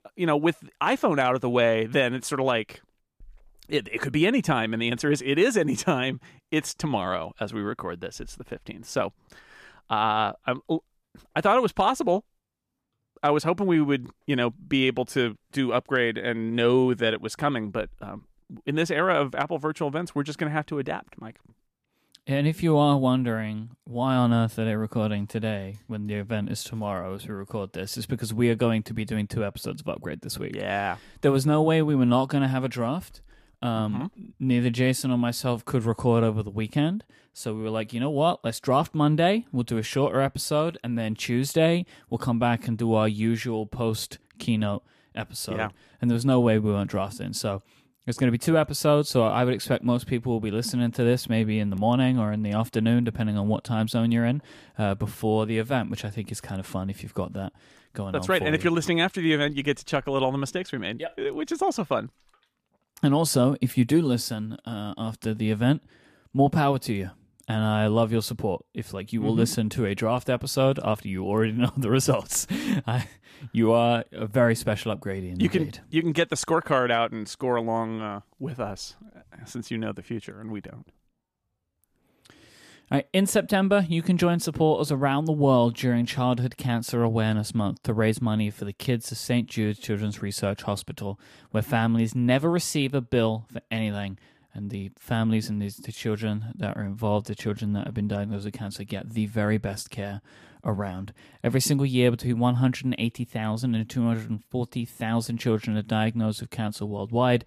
you know, with iPhone out of the way, then it's sort of like it, it could be anytime. And the answer is it is anytime it's tomorrow. As we record this, it's the 15th. So, uh, I'm, I thought it was possible. I was hoping we would, you know, be able to do upgrade and know that it was coming, but, um, in this era of Apple virtual events, we're just going to have to adapt, Mike. And if you are wondering why on earth are they recording today when the event is tomorrow as we record this, it's because we are going to be doing two episodes of Upgrade this week. Yeah. There was no way we were not going to have a draft. Um, mm-hmm. Neither Jason or myself could record over the weekend. So we were like, you know what? Let's draft Monday. We'll do a shorter episode. And then Tuesday, we'll come back and do our usual post keynote episode. Yeah. And there was no way we weren't drafting. So. It's going to be two episodes, so I would expect most people will be listening to this maybe in the morning or in the afternoon, depending on what time zone you're in, uh, before the event, which I think is kind of fun if you've got that going That's on. That's right. And you. if you're listening after the event, you get to chuckle at all the mistakes we made, yep. which is also fun. And also, if you do listen uh, after the event, more power to you. And I love your support. If like you will mm-hmm. listen to a draft episode after you already know the results, I, you are a very special upgrade. In you can you can get the scorecard out and score along uh, with us, since you know the future and we don't. Right, in September, you can join supporters around the world during Childhood Cancer Awareness Month to raise money for the kids at St Jude's Children's Research Hospital, where families never receive a bill for anything and the families and the children that are involved, the children that have been diagnosed with cancer, get the very best care around. every single year between 180,000 and 240,000 children are diagnosed with cancer worldwide.